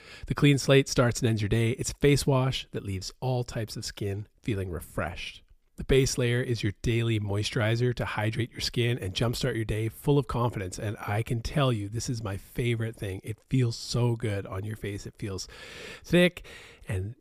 The clean slate starts and ends your day. It's face wash that leaves all types of skin feeling refreshed. The base layer is your daily moisturizer to hydrate your skin and jumpstart your day full of confidence. And I can tell you, this is my favorite thing. It feels so good on your face. It feels thick and